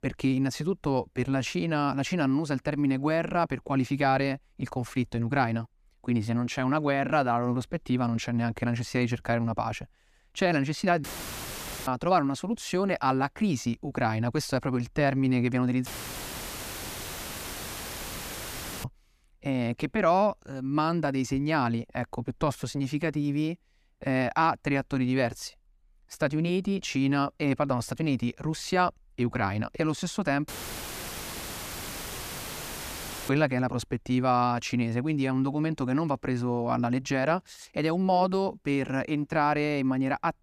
perché innanzitutto per la Cina la Cina non usa il termine guerra per qualificare il conflitto in Ucraina, quindi se non c'è una guerra, dalla loro prospettiva non c'è neanche la necessità di cercare una pace. C'è cioè la necessità di trovare una soluzione alla crisi ucraina, questo è proprio il termine che viene utilizzato eh, che però eh, manda dei segnali ecco, piuttosto significativi eh, a tre attori diversi, Stati Uniti, Cina, eh, pardon, Stati Uniti, Russia e Ucraina, e allo stesso tempo quella che è la prospettiva cinese. Quindi è un documento che non va preso alla leggera ed è un modo per entrare in maniera